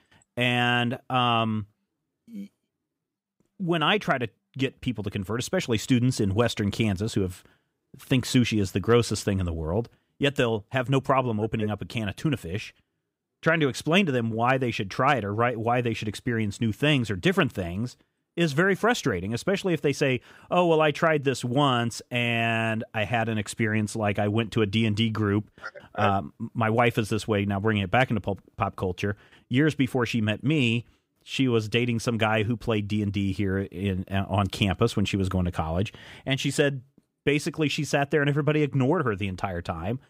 and um. When I try to get people to convert, especially students in Western Kansas who have think sushi is the grossest thing in the world, yet they'll have no problem opening okay. up a can of tuna fish, trying to explain to them why they should try it or right, why they should experience new things or different things is very frustrating, especially if they say, "Oh, well, I tried this once and I had an experience like I went to a D&D group. Uh, um, my wife is this way now bringing it back into pop, pop culture. years before she met me, she was dating some guy who played D&D here in, on campus when she was going to college, and she said basically she sat there and everybody ignored her the entire time,